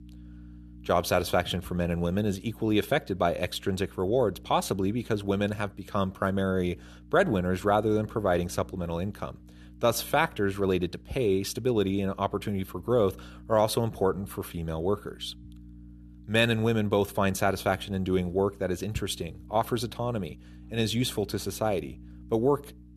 Job satisfaction for men and women is equally affected by extrinsic rewards, possibly because women have become primary breadwinners rather than providing supplemental income. Thus, factors related to pay, stability, and opportunity for growth are also important for female workers. Men and women both find satisfaction in doing work that is interesting, offers autonomy, and is useful to society. But work